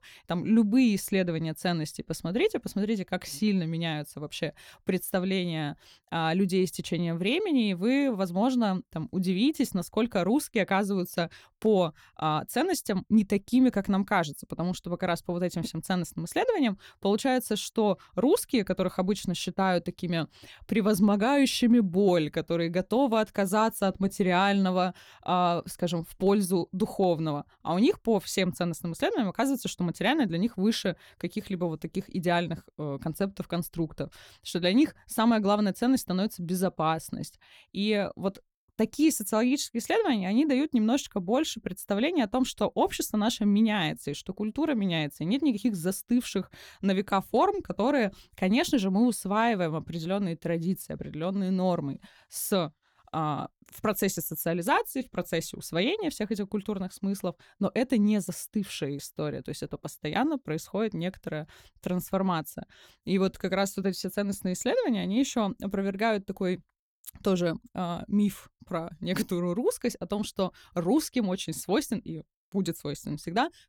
Там любые исследования ценностей посмотрите, посмотрите, как сильно меняются вообще представления а, людей с течением времени. И Вы, возможно, там, удивитесь, насколько русские оказываются по а, ценностям не такими как нам кажется, потому что как раз по вот этим всем ценностным исследованиям получается, что русские, которых обычно считают такими превозмогающими боль, которые готовы отказаться от материального, скажем, в пользу духовного, а у них по всем ценностным исследованиям оказывается, что материальное для них выше каких-либо вот таких идеальных концептов, конструктов, что для них самая главная ценность становится безопасность. И вот такие социологические исследования, они дают немножечко больше представления о том, что общество наше меняется, и что культура меняется, и нет никаких застывших на века форм, которые, конечно же, мы усваиваем определенные традиции, определенные нормы с, а, в процессе социализации, в процессе усвоения всех этих культурных смыслов, но это не застывшая история, то есть это постоянно происходит некоторая трансформация. И вот как раз вот эти все ценностные исследования, они еще опровергают такой тоже э, миф про некоторую русскость о том что русским очень свойствен и будет свойственным всегда